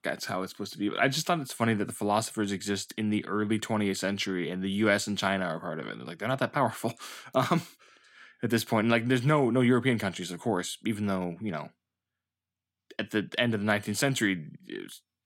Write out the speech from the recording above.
how it's supposed to be, but I just thought it's funny that the philosophers exist in the early twentieth century, and the U.S. and China are part of it. They're like they're not that powerful um, at this point. And like there's no no European countries, of course, even though you know, at the end of the nineteenth century, it was